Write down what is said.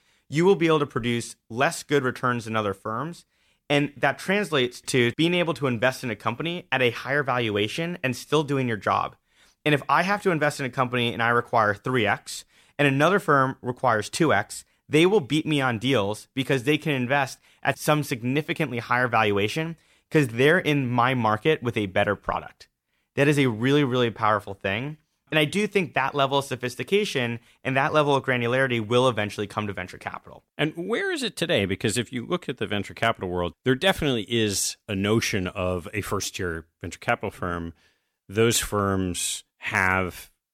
you will be able to produce less good returns than other firms. And that translates to being able to invest in a company at a higher valuation and still doing your job. And if I have to invest in a company and I require 3x, and another firm requires 2x, they will beat me on deals because they can invest at some significantly higher valuation cuz they're in my market with a better product that is a really really powerful thing and i do think that level of sophistication and that level of granularity will eventually come to venture capital and where is it today because if you look at the venture capital world there definitely is a notion of a first year venture capital firm those firms have